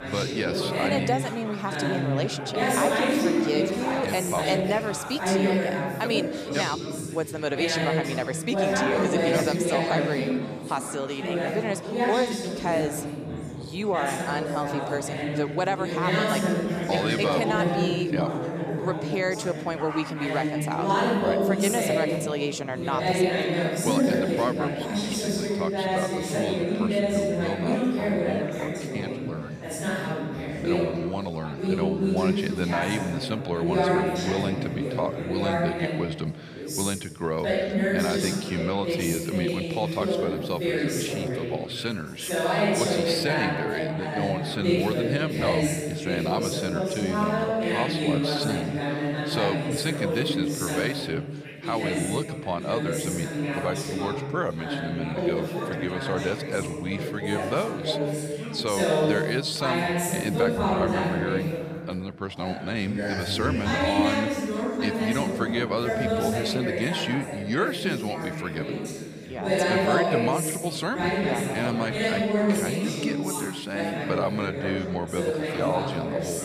But yes, And I it need... doesn't mean we have to be in relationship. I can forgive you if and possible. and never speak to you again. Yep. I mean, yep. now, what's the motivation behind me never speaking to you? Is it because yep. I'm still harboring hostility and anger and bitterness? Or is it because you are an unhealthy person? That whatever happened, like All it, the above. it cannot be yep. repaired to a point where we can be reconciled. Right. Forgiveness and reconciliation are not the same thing. Well, and the proverbs interestingly talks about a fool is a person who will not or won't or can't learn. Mm. They don't want to learn. Mm-hmm. They don't want to change. The naive and the simpler are ones that are willing to be taught, willing to get wisdom, willing to grow. And I think humility is, I mean, when Paul talks about himself as the chief of all sinners, what's he saying there? That no one sinned more than him? No. He's saying, I'm a sinner too, You though I'm an apostle. I've sinned. So the sin condition is pervasive. How we look upon others, I mean, Go back to the Lord's Prayer I mentioned a minute ago. Forgive us our debts as we forgive those. So there is some, in fact, I remember hearing another person I won't name give a sermon on if you don't forgive other people who sinned against you, your sins won't be forgiven. Yeah, that's scary. a very demonstrable sermon. Yeah. And I'm like, I kind of get what they're saying, but I'm going to do more biblical theology on the whole